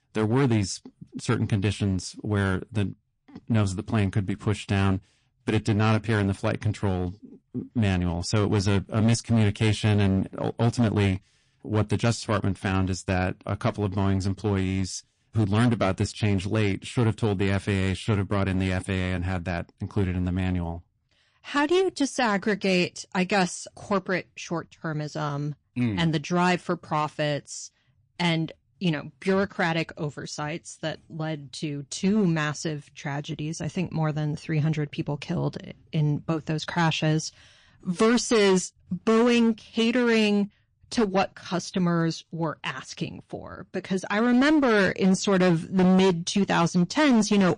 there were these certain conditions where the nose of the plane could be pushed down, but it did not appear in the flight control manual. So it was a, a miscommunication. And ultimately, what the Justice Department found is that a couple of Boeing's employees who learned about this change late should have told the FAA, should have brought in the FAA and had that included in the manual. How do you disaggregate, I guess, corporate short termism mm. and the drive for profits and you know, bureaucratic oversights that led to two massive tragedies, I think more than 300 people killed in both those crashes, versus Boeing catering to what customers were asking for. Because I remember in sort of the mid 2010s, you know,